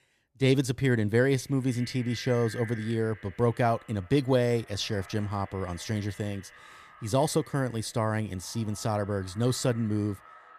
David's appeared in various movies and TV shows over the year, but broke out in a big way as Sheriff Jim Hopper on Stranger Things. He's also currently starring in Steven Soderbergh's No Sudden Move